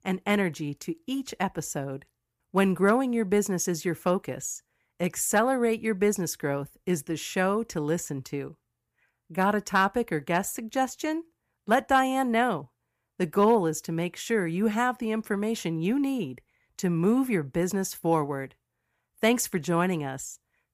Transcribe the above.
and energy to each episode. When growing your business is your focus, accelerate your business growth is the show to listen to. Got a topic or guest suggestion? Let Diane know. The goal is to make sure you have the information you need to move your business forward. Thanks for joining us.